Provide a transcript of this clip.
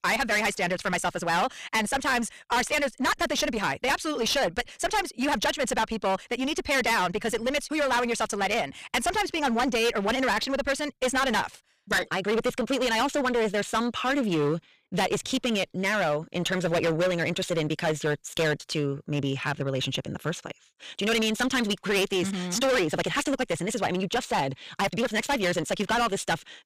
I have very high standards for myself as well. And sometimes our standards, not that they shouldn't be high, they absolutely should. But sometimes you have judgments about people that you need to pare down because it limits who you're allowing yourself to let in. And sometimes being on one date or one interaction with a person is not enough. Right. I agree with this completely. And I also wonder is there some part of you? That is keeping it narrow in terms of what you're willing or interested in because you're scared to maybe have the relationship in the first place. Do you know what I mean? Sometimes we create these mm-hmm. stories of like, it has to look like this, and this is why. I mean, you just said, I have to be here for the next five years, and it's like you've got all this stuff